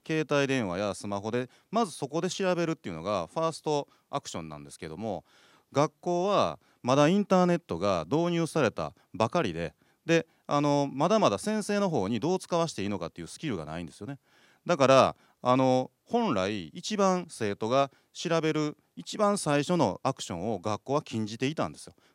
携帯電話やスマホでまずそこで調べるっていうのがファーストアクションなんですけども学校はまだインターネットが導入されたばかりで,であのまだまだ先生の方にどう使わせていいのかっていうスキルがないんですよね。だからあの本来、一番生徒が調べる一番最初のアクションを学校は禁じていたんですよ